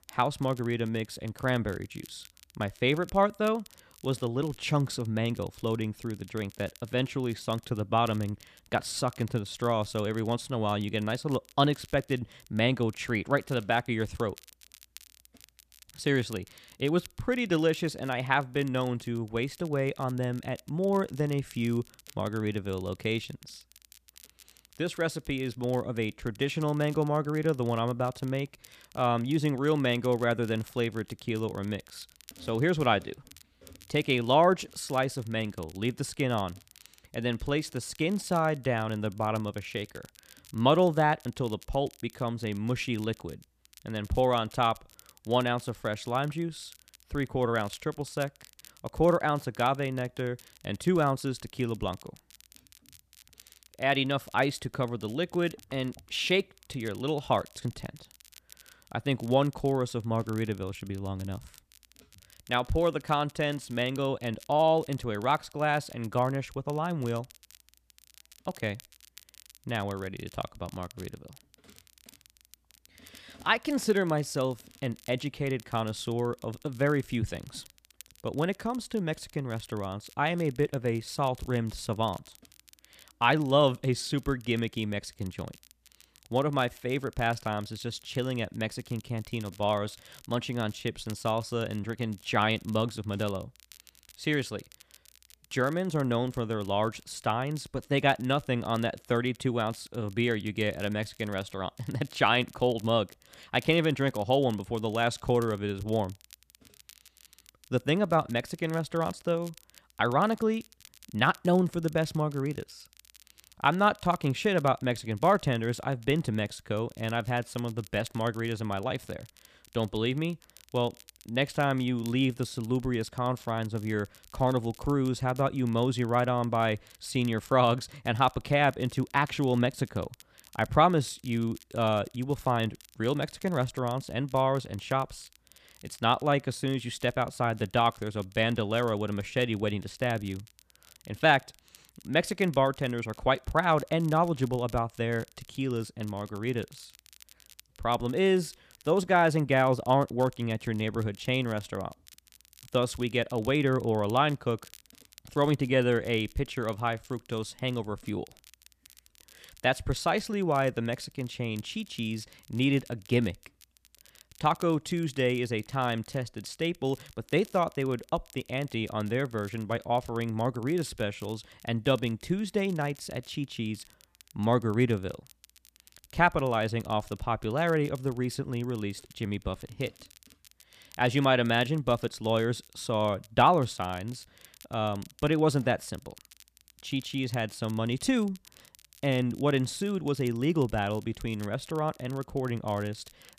house margarita mix, and cranberry juice. My favorite part though? Was the little chunks of mango floating through the drink that eventually sunk to the bottom and got sucked into the straw? So, every once in a while, you get a nice little unexpected mango treat right to the back of your throat. Seriously, it was pretty delicious, and I have been known to waste away on them at more than a few Margaritaville locations. This recipe is more of a traditional mango margarita, the one I'm about to make, um, using real mango rather than flavored tequila or mix. So, here's what I do. Take a large slice of mango, leave the skin on, and then place the skin side down in the bottom of a shaker. Muddle that until the pulp becomes a mushy liquid, and then pour on top one ounce of fresh lime juice, three quarter ounce triple sec, a quarter ounce agave nectar, and two ounces tequila blanco. Add enough ice to cover the liquid and shake to your little heart's content. I think one chorus of Margaritaville should be long enough. Now pour the contents, mango, and all into a rocks glass and garnish with a lime wheel. Okay, now we're ready to talk about Margaritaville. I consider myself an educated connoisseur of a very few things, but when it comes to Mexican restaurants, I am a bit of a salt rimmed savant. I love a super gimmicky Mexican joint. One of my favorite pastimes is just chilling at Mexican cantina bars, munching on chips and salsa, and drinking giant mugs of modelo. Seriously, Germans are known for their large steins, but they got nothing on that 32 ounce of beer you get at a Mexican restaurant in that giant cold mug. I can't even drink a whole one before the last quarter of it is warm. The thing about Mexican restaurants, though, ironically, not known for the best margaritas. I'm not talking shit about Mexican bartenders. I've been to Mexico and I've had some of the best margaritas in my life there. Don't believe me? Well, next time you leave the salubrious confines of your carnival cruise, how about you mosey right on by Senior Frogs and hop a cab into actual Mexico? I promise you, uh, you will find real Mexican restaurants and bars and shops. It's not like as soon as you step outside the dock, there's a bandolero with a machete waiting to stab you. In fact, Mexican bartenders are quite proud and knowledgeable about their tequilas and margaritas. Problem is, those guys and gals aren't working at your neighborhood chain restaurant. Thus, we get a waiter or a line cook throwing together a pitcher of high fructose hangover fuel. That's precisely why the Mexican chain Chi Chi's needed a gimmick taco tuesday is a time tested staple but they thought they would up the ante on their version by offering margarita specials and dubbing tuesday nights at chi chi's margaritaville capitalizing off the popularity of the recently released jimmy buffett hit. as you might imagine buffett's lawyers saw dollar signs um, but it wasn't that simple chi chi's had some money too and what ensued was a legal battle between restaurant and recording artist